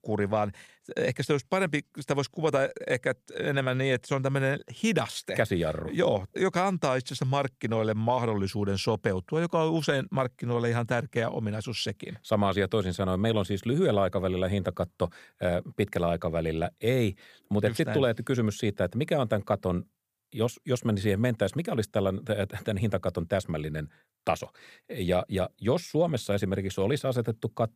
vaan ehkä se olisi parempi, sitä voisi kuvata ehkä enemmän niin, että se on tämmöinen hidaste. Käsijarru. Joo, joka antaa itse asiassa markkinoille mahdollisuuden sopeutua, joka on usein markkinoille ihan tärkeä ominaisuus sekin. Sama asia toisin sanoen. Meillä on siis lyhyellä aikavälillä hintakatto, pitkällä aikavälillä ei, mutta sitten tulee kysymys siitä, että mikä on tämän katon jos, jos menisi siihen mentäis, mikä olisi tämän hintakaton täsmällinen taso? Ja, ja jos Suomessa esimerkiksi olisi asetettu